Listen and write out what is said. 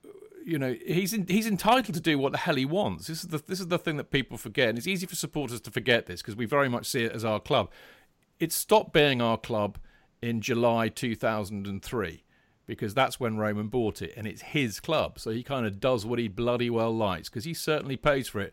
You know he's in, he's entitled to do what the hell he wants. This is the this is the thing that people forget, and it's easy for supporters to forget this because we very much see it as our club. It stopped being our club in July two thousand and three, because that's when Roman bought it, and it's his club. So he kind of does what he bloody well likes, because he certainly pays for it,